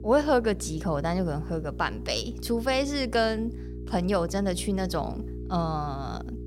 我会喝个几口，但就可能喝个半杯，除非是跟朋友真的去那种呃